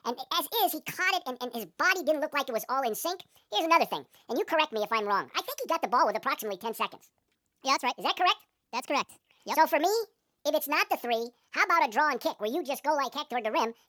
and as is, he caught it and, and his body didn't look like it was all in sync. Here's another thing, and you correct me if I'm wrong. I think he got the ball with approximately 10 seconds. Yeah, that's right. Is that correct? That's correct. Yep. So for me, if it's not the three, how about a draw and kick where you just go like heck toward the rim,